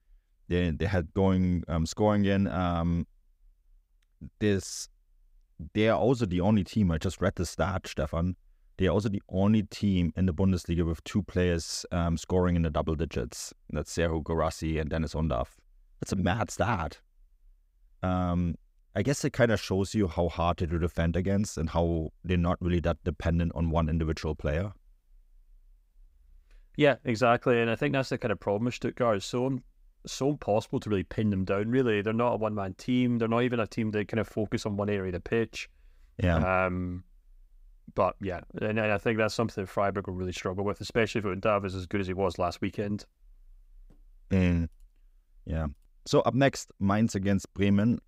They had going um, scoring in um, this. They are also the only team I just read the stat, Stefan. They are also the only team in the Bundesliga with two players um, scoring in the double digits. That's Sergio Garassi and Dennis Ondav. That's a mad stat. Um, I guess it kind of shows you how hard they to defend against and how they're not really that dependent on one individual player. Yeah, exactly. And I think that's the kind of problem with Stuttgart guys. so. So impossible to really pin them down, really. They're not a one man team. They're not even a team that kind of focus on one area of the pitch. Yeah. Um, but yeah, and, and I think that's something Freiburg will really struggle with, especially if it Dav is as good as he was last weekend. Mm. Yeah. So up next, Mainz against Bremen.